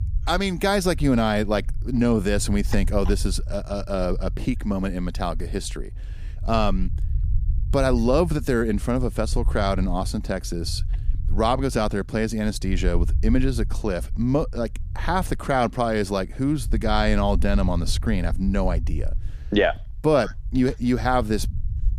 i mean guys like you and i like know this and we think oh this is a, a, a peak moment in metallica history um, but i love that they're in front of a festival crowd in austin texas Rob goes out there, plays the anesthesia with images of Cliff. Mo- like half the crowd probably is like, Who's the guy in all denim on the screen? I have no idea. Yeah. But you you have this